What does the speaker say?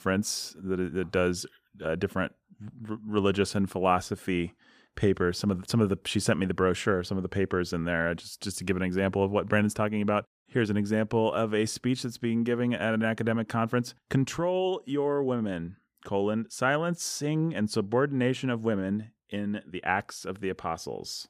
that that does uh, different r- religious and philosophy paper some of the some of the. She sent me the brochure, some of the papers in there. Just just to give an example of what Brandon's talking about. Here's an example of a speech that's being given at an academic conference. Control your women: silence, sing, and subordination of women in the Acts of the Apostles.